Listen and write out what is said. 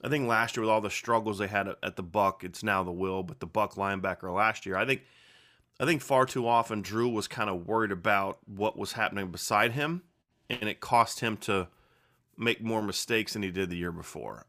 i think last year with all the struggles they had at the buck it's now the will but the buck linebacker last year i think, I think far too often drew was kind of worried about what was happening beside him and it cost him to make more mistakes than he did the year before